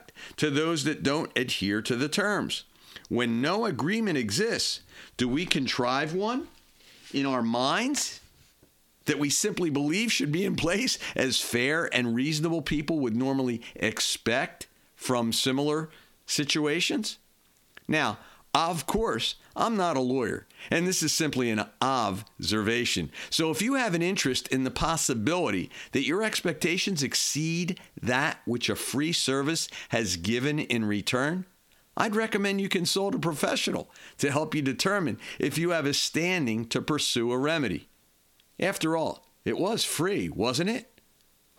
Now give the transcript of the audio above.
to those that don't adhere to the terms. When no agreement exists, do we contrive one in our minds that we simply believe should be in place as fair and reasonable people would normally expect from similar situations? Now, of course, I'm not a lawyer. And this is simply an observation. So, if you have an interest in the possibility that your expectations exceed that which a free service has given in return, I'd recommend you consult a professional to help you determine if you have a standing to pursue a remedy. After all, it was free, wasn't it?